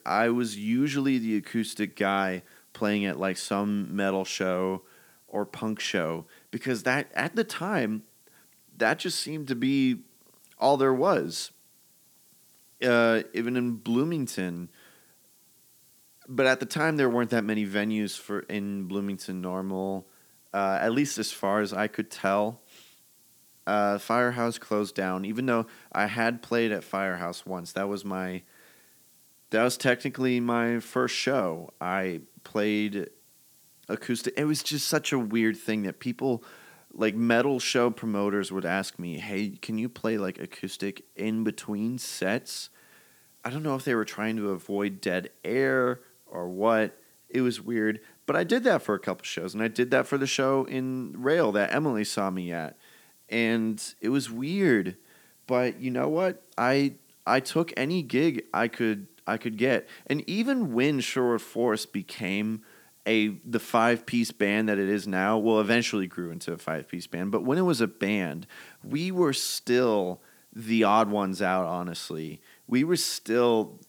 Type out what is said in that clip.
i was usually the acoustic guy playing at like some metal show or punk show because that at the time that just seemed to be all there was uh, even in bloomington but at the time there weren't that many venues for in bloomington normal uh, at least as far as i could tell uh, firehouse closed down even though i had played at firehouse once that was my that was technically my first show i played acoustic it was just such a weird thing that people like metal show promoters would ask me hey can you play like acoustic in between sets i don't know if they were trying to avoid dead air or what it was weird but i did that for a couple shows and i did that for the show in rail that emily saw me at and it was weird but you know what I, I took any gig i could i could get and even when shore force became a the five piece band that it is now well eventually grew into a five piece band but when it was a band we were still the odd ones out honestly we were still